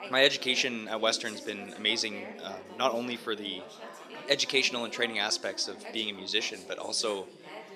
my education at Western has been amazing, um, not only for the educational and training aspects of being a musician, but also